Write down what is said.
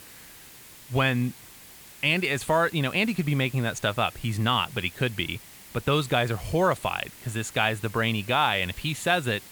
when and as far you know, Andy could be making that stuff up. He's not, but he could be. But those guys are horrified because this guy's the brainy guy, and if he says it,